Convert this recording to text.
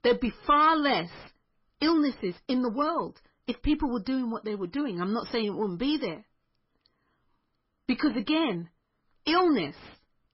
there'd be far less illnesses in the world if people were doing what they were doing i'm not saying it wouldn't be there because again illness